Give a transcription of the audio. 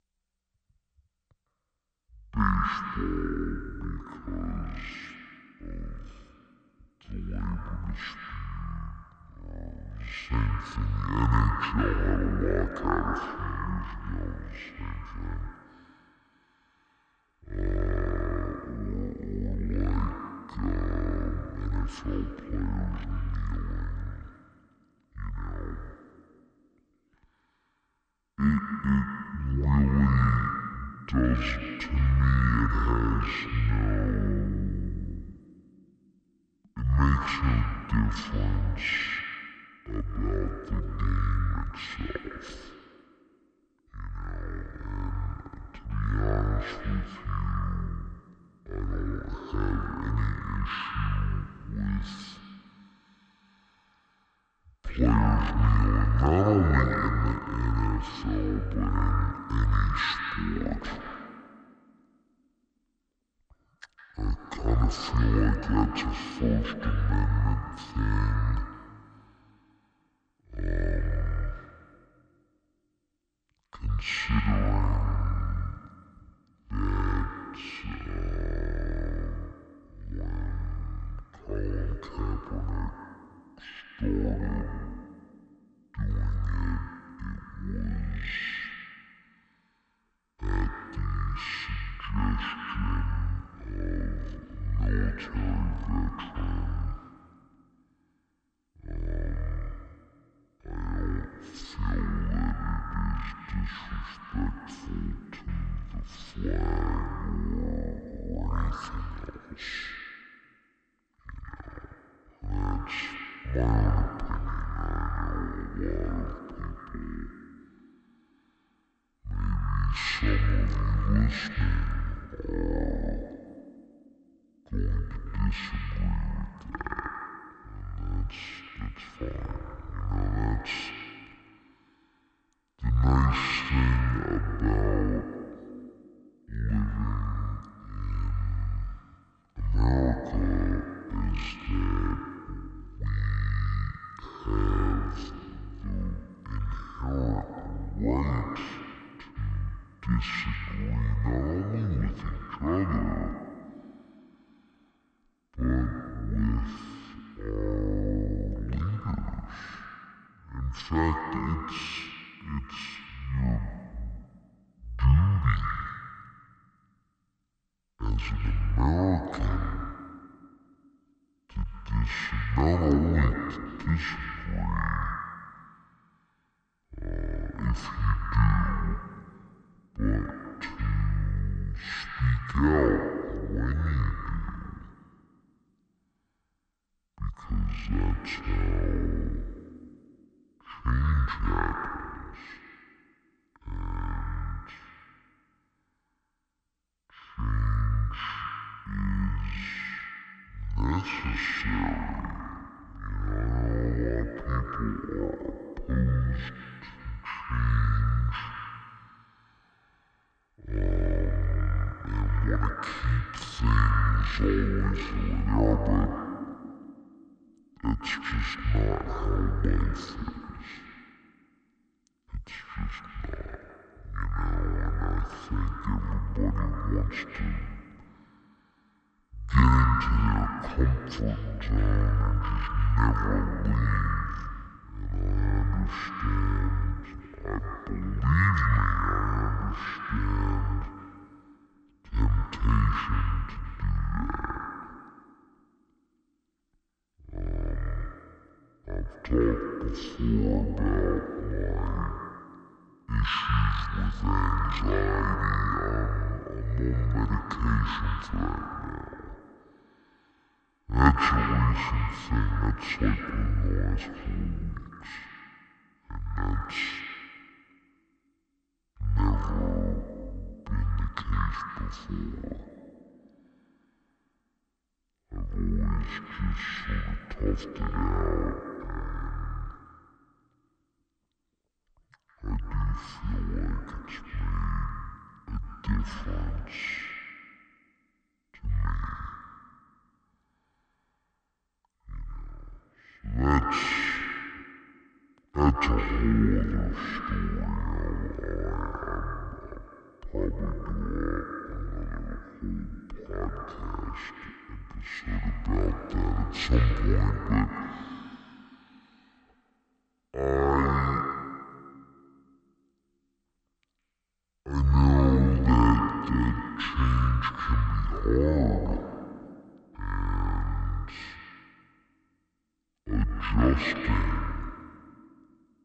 baseball because of the labor dispute, or it was the same thing. The NHL had a lockout a few years ago. It was the same thing. Uh, or, or like um, NFL players kneeling, you know, it it really does to me. It has no, it makes no difference about the game itself, you know. And to be honest with you, I don't have any issue with players kneeling, not only in the NFL but in any sport. I kind of feel like that's a First Amendment thing, um, considering that uh, when Colin Kaepernick started doing it it was at the suggestion of a military veteran um, I don't feel that it is disrespectful to the flag or or anything else you know and that's my own opinion I know a lot of people maybe some of you listening are going to disagree with that and that's that's fine you know that's the nice thing about, Living in America is that we have the inherent right to disagree, not only with each other, but with our leaders. In fact, it's it's your duty as an American to disagree, not only to disagree uh, if you do, but to speak out when you do, because that's how change happens and. Change is necessary. You know, I know a lot of people are opposed to change um, and want to keep things always the way they are, but that's just not how life is. It's just not, you know. And I think everybody wants to get into their comfort zone and just never leave. And I understand. I believe me, I understand the temptation to do that. Um, I've talked before about my issues with anxiety I'm, I'm on medication for that now and that's a recent thing that's like within the last couple of weeks and that's never been the case before i've always just sort of toughed it out and i do feel like it's made a difference to me you know so that's that's a whole other story i'll, I, I'll probably do a, another whole podcast episode about that at some point but i I know that that change can be hard and adjusting